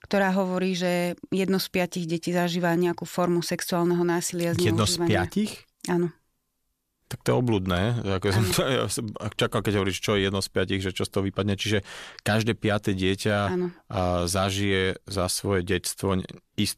ktorá hovorí, že jedno z piatich detí zažíva nejakú formu sexuálneho násilia. Jedno z piatich? Áno. Tak to je obľúdne, ako ja som čakal, keď hovoríš, čo je jedno z piatich, že čo z toho vypadne, čiže každé piaté dieťa ano. zažije za svoje detstvo